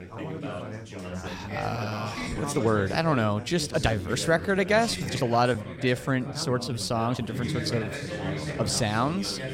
what's the word? I don't know, just a diverse record, I guess, with just a lot of different sorts of songs and different sorts of, of sounds.